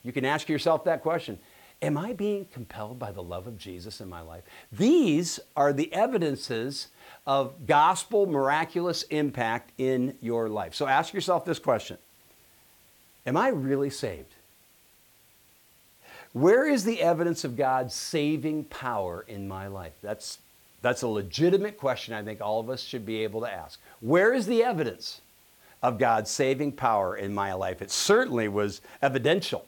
You can ask yourself that question. Am I being compelled by the love of Jesus in my life? These are the evidences of gospel miraculous impact in your life. So ask yourself this question Am I really saved? Where is the evidence of God's saving power in my life? That's, that's a legitimate question I think all of us should be able to ask. Where is the evidence of God's saving power in my life? It certainly was evidential.